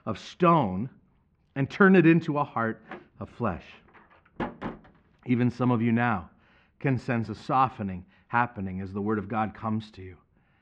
of stone and turn it into a heart of flesh. Even some of you now can sense a softening happening as the Word of God comes to you.